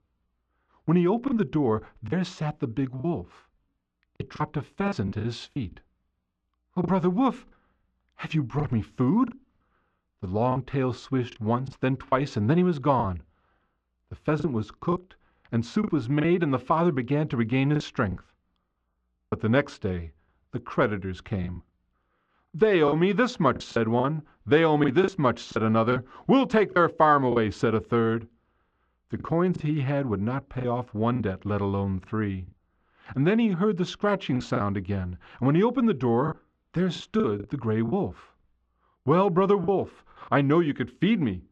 When he opened the door, there sat the big wolf. It dropped a pheasant at his feet. Oh, brother wolf! Have you brought me food? The long tail swished once, then twice, and then he was gone. The pheasant was cooked, and soup was made, and the father began to regain his strength. But the next day, the creditors came. They owe me this much, said one. They owe me this much, said another. We'll take their farm away, said a third. The coins he had would not pay off one debt, let alone three. And then he heard the scratching sound again, and when he opened the door, there stood the grey wolf. Well, Brother Wolf, I know you could feed me,